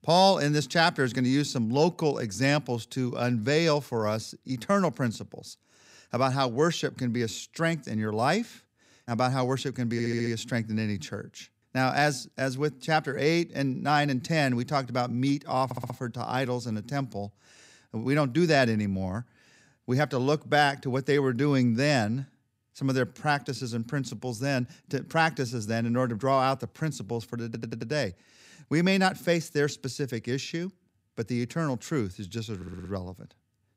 Paul in this chapter is going to use some local examples to unveil for us eternal principles, about how worship can be a strength in your life, about how worship can be a strength in any church. Now as, as with chapter eight and nine and 10, we talked about meat offered to idols in a temple. We don't do that anymore. We have to look back to what they were doing then, some of their practices and principles then, to practices then in order to draw out the principles for today. We may not face their specific issue, but the eternal truth is just as relevant.